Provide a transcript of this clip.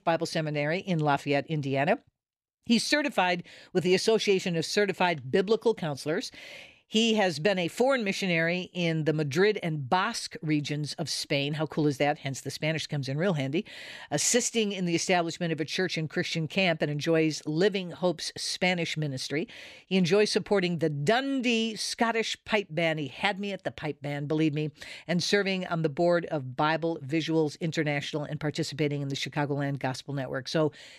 Bible Seminary in Lafayette, Indiana. He's certified with the Association of Certified Biblical Counselors. He has been a foreign missionary in the Madrid and Basque regions of Spain. How cool is that? Hence the Spanish comes in real handy assisting in the establishment of a church in Christian Camp and enjoys Living Hope's Spanish ministry. He enjoys supporting the Dundee Scottish pipe band. He had me at the pipe band, believe me, and serving on the board of Bible Visuals International and participating in the Chicagoland Gospel Network. So,